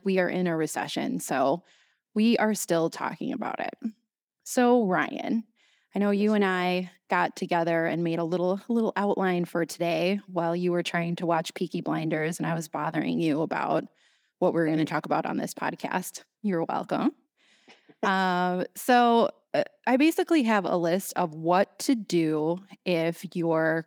we are in a recession, so we are still talking about it. So Ryan, I know you and I got together and made a little little outline for today while you were trying to watch Peaky Blinders, and I was bothering you about what we're going to talk about on this podcast. You're welcome. Uh, so. I basically have a list of what to do if your